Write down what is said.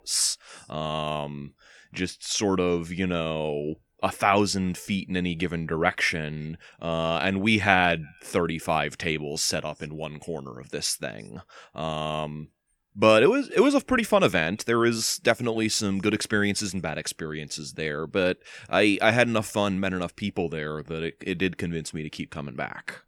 um, just sort of you know a thousand feet in any given direction uh, and we had 35 tables set up in one corner of this thing um, but it was it was a pretty fun event. There There is definitely some good experiences and bad experiences there, but I, I had enough fun, met enough people there that it, it did convince me to keep coming back.